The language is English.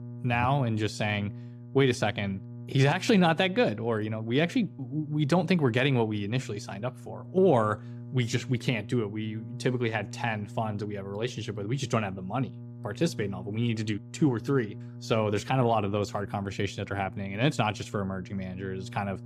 now and just saying, wait a second, he's actually not that good. Or, you know, we actually we don't think we're getting what we initially signed up for, or we just we can't do it. We typically had 10 funds that we have a relationship with, we just don't have the money participate in all but we need to do two or three. So there's kind of a lot of those hard conversations that are happening. And it's not just for emerging managers. It's kind of